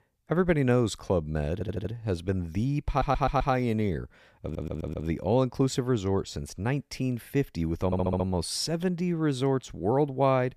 Everybody knows Club Med has been the pioneer of the all inclusive resort since 1950, with almost 70 resorts worldwide,